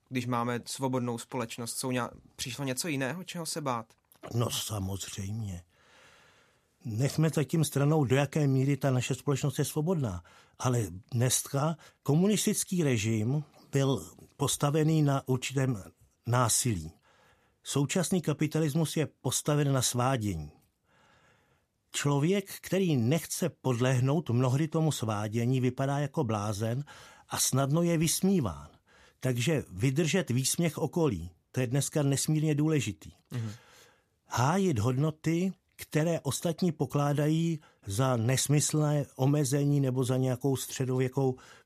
když máme svobodnou společnost. Jsou ně... Přišlo něco jiného, čeho se bát? No samozřejmě. Nechme zatím tím stranou, do jaké míry ta naše společnost je svobodná. Ale dneska komunistický režim byl postavený na určitém násilí. Současný kapitalismus je postaven na svádění. Člověk, který nechce podlehnout mnohdy tomu svádění, vypadá jako blázen a snadno je vysmíván. Takže vydržet výsměch okolí, to je dneska nesmírně důležitý. Mhm. Hájit hodnoty které ostatní pokládají za nesmyslné omezení nebo za nějakou středověkou